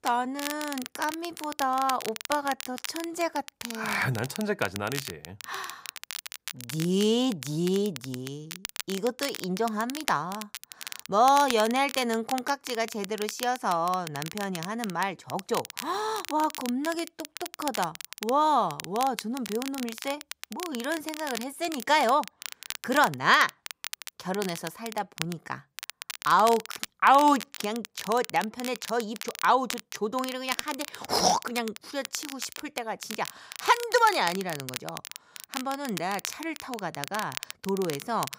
나는 까미보다 오빠가 더 천재 같아 아, 난 천재까지는 아니지 니니니 네, 네, 네. 이것도 인정합니다 뭐 연애할 때는 콩깍지가 제대로 씌어서 남편이 하는 말적족와 겁나게 똑똑하다 와와저놈 배운 놈일세 뭐 이런 생각을 했으니까요 그러나. 결혼해서 살다 보니까. 아우 아우 그냥 저 남편의 저입초 아우 저 조동이를 그냥 한대훅 그냥 후려치고 싶을 때가 진짜 한두 번이 아니라는 거죠 한 번은 나 차를 타고 가다가 도로에서